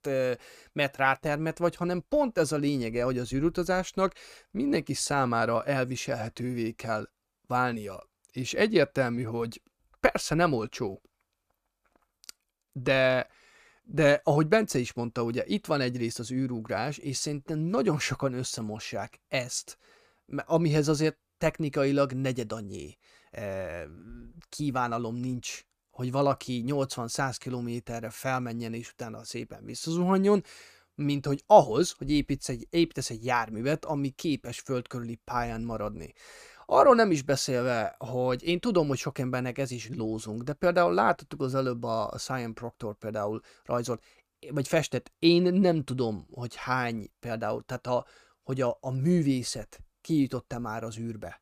mert rátermet vagy, hanem pont ez a lényege, hogy az űrutazásnak mindenki számára elviselhetővé kell válnia és egyértelmű, hogy persze nem olcsó, de, de ahogy Bence is mondta, ugye itt van egyrészt az űrúgrás, és szerintem nagyon sokan összemossák ezt, amihez azért technikailag negyed annyi eh, kívánalom nincs, hogy valaki 80-100 kilométerre felmenjen, és utána szépen visszazuhanjon, mint hogy ahhoz, hogy építesz egy építsz egy járművet, ami képes földkörüli pályán maradni. Arról nem is beszélve, hogy én tudom, hogy sok embernek ez is lózunk, de például láttuk az előbb a Science Proctor, például rajzolt, vagy festett, én nem tudom, hogy hány például, tehát a, hogy a, a művészet kiütötte már az űrbe.